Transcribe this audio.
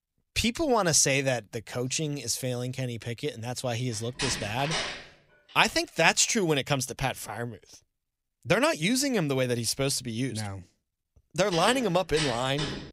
people want to say that the coaching is failing Kenny Pickett and that's why he has looked this bad. I think that's true when it comes to Pat Firemouth. They're not using him the way that he's supposed to be used. No. They're lining him up in line